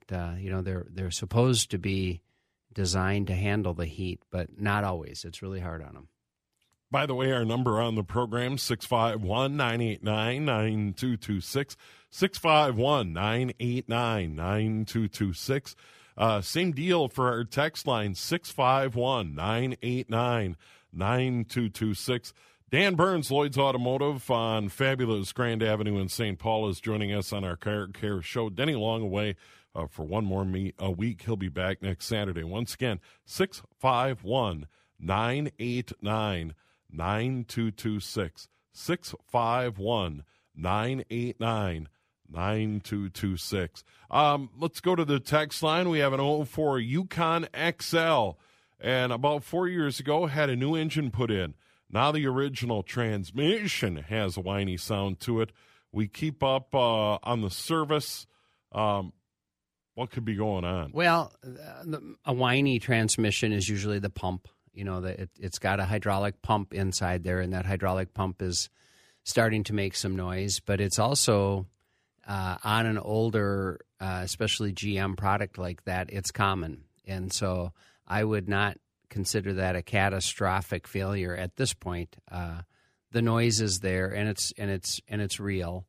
uh, you know they're they're supposed to be designed to handle the heat but not always it's really hard on them by the way our number on the program six five one nine eight nine nine two two six six five one nine eight nine nine two two six. uh same deal for our text line 6519899226 Dan Burns, Lloyd's Automotive on fabulous Grand Avenue in St. Paul, is joining us on our car care show. Denny Longaway uh, for one more meet a week. He'll be back next Saturday. Once again, 651 989 9226. 651 989 9226. Let's go to the text line. We have an 04 Yukon XL. And about four years ago, had a new engine put in now the original transmission has a whiny sound to it we keep up uh, on the service um, what could be going on well the, a whiny transmission is usually the pump you know that it, it's got a hydraulic pump inside there and that hydraulic pump is starting to make some noise but it's also uh, on an older uh, especially gm product like that it's common and so i would not consider that a catastrophic failure at this point uh, the noise is there and it's, and it's, and it's real.